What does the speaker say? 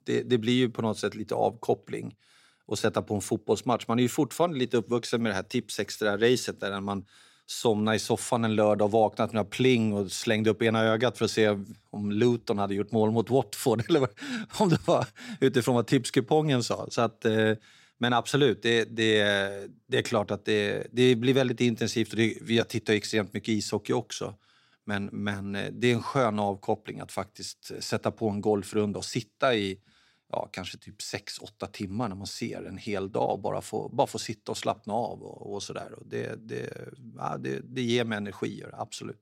Det, det blir ju på något sätt lite avkoppling att sätta på en fotbollsmatch. Man är ju fortfarande lite uppvuxen med det här Tipsextra-racet. Där man somnar i soffan en lördag och vaknat med en pling och slängde upp ena ögat för att se om Luton hade gjort mål mot Watford. Eller vad, om det var utifrån vad tipskupongen sa. Så att, men absolut, det, det, det är klart att det, det blir väldigt intensivt. Och det, vi har tittat extremt mycket ishockey också. Men, men det är en skön avkoppling att faktiskt sätta på en golfrunda och sitta i ja, kanske typ 6-8 timmar när man ser en hel dag. Och bara, få, bara få sitta och slappna av och, och sådär. Det, det, ja, det, det ger mig energi,